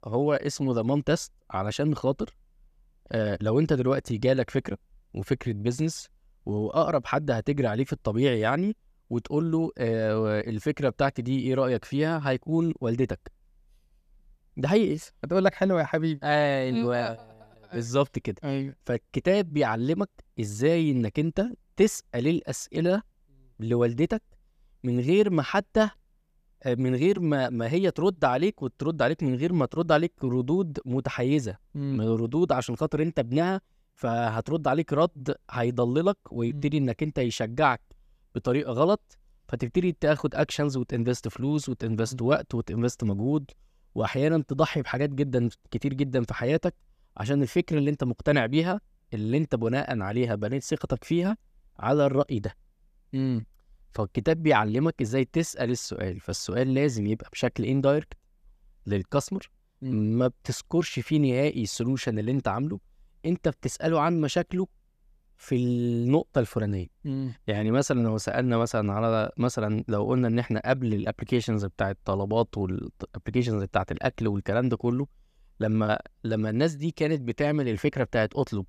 هو اسمه ذا مان تيست علشان خاطر آه لو انت دلوقتي جالك فكره وفكره بيزنس واقرب حد هتجري عليه في الطبيعي يعني وتقول له آه الفكره بتاعتي دي ايه رايك فيها هيكون والدتك ده حقيقي إيه؟ هتقول لك حلو يا حبيبي بالظبط كده فالكتاب بيعلمك ازاي انك انت تسال الاسئله لوالدتك من غير ما حتى من غير ما ما هي ترد عليك وترد عليك من غير ما ترد عليك ردود متحيزه ردود عشان خاطر انت ابنها فهترد عليك رد هيضللك ويبتدي انك انت يشجعك بطريقه غلط فتبتدي تاخد اكشنز وتنفست فلوس وتنفست وقت وتنفست مجهود واحيانا تضحي بحاجات جدا كتير جدا في حياتك عشان الفكره اللي انت مقتنع بيها اللي انت بناء عليها بنيت ثقتك فيها على الراي ده. مم. فالكتاب بيعلمك ازاي تسال السؤال فالسؤال لازم يبقى بشكل اندايركت للكاستمر ما بتذكرش فيه نهائي السولوشن اللي انت عامله انت بتساله عن مشاكله في النقطه الفلانيه يعني مثلا لو سالنا مثلا على مثلا لو قلنا ان احنا قبل الابلكيشنز بتاعه الطلبات والابلكيشنز بتاعه الاكل والكلام ده كله لما لما الناس دي كانت بتعمل الفكره بتاعه اطلب